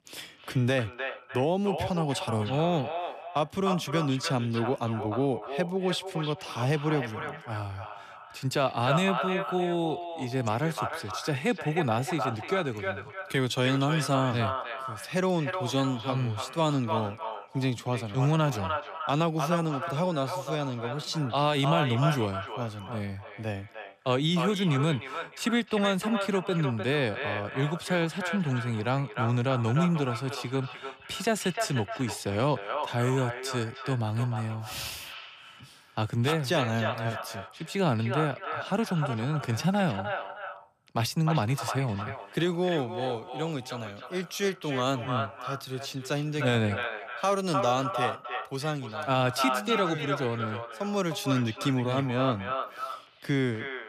근데 너무 편하고 잘 어울려. 앞으로는 주변 눈치 안보고안 보고 해보고 싶은 거다 해보려고요. 아 진짜 안 해보고 이제 말할 수 없어요. 진짜 해보고 나서 이제 느껴야 되거든요. 그리고 저희는 항상 네. 그 새로운 도전하고 음. 시도하는 거 굉장히 좋아하잖아요. 응원하죠. 안 하고 후회하는 것보다 하고 나서 후회하는 거 훨씬. 아이말 너무 좋아요. 맞네 네. 네. 어, 이효주님은 10일 동안 3kg 뺐는데 어, 7살 사촌 동생이랑 노느라 너무 힘들어서 지금 피자 세트 먹고 있어요. 다이어트 또 망했네요. 아 근데 쉽지 않아요. 쉽지 네. 쉽지가 않은데 하루 정도는 괜찮아요. 맛있는 거 많이 드세요 오늘. 그리고 뭐 이런 거 있잖아요. 일주일 동안 음. 다이어트를 진짜 힘들게 하고 하루는 나한테 보상이나 아치 t 데라고 부르죠. 네. 선물을 주는 느낌으로 네. 하면